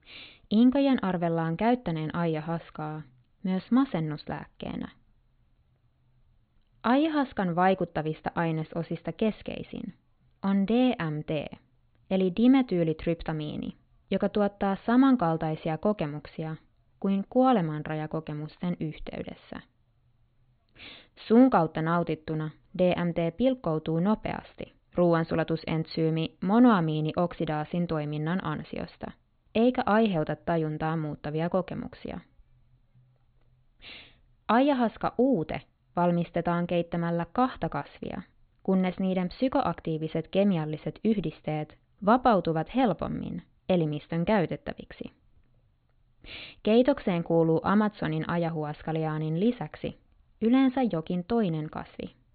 Inkojen arvellaan käyttäneen ai-haskaa myös masennuslääkkeenä. Aiahaskan vaikuttavista ainesosista keskeisin on DMT eli dimetyylitryptamiini, joka tuottaa samankaltaisia kokemuksia kuin kuolemanrajakokemusten yhteydessä. Sun kautta nautittuna DMT pilkkoutuu nopeasti ruoansulatusentsyymi monoamiinioksidaasin toiminnan ansiosta, eikä aiheuta tajuntaa muuttavia kokemuksia. Ajahaska uute valmistetaan keittämällä kahta kasvia, kunnes niiden psykoaktiiviset kemialliset yhdisteet vapautuvat helpommin elimistön käytettäviksi. Keitokseen kuuluu Amazonin ajahuaskaliaanin lisäksi yleensä jokin toinen kasvi,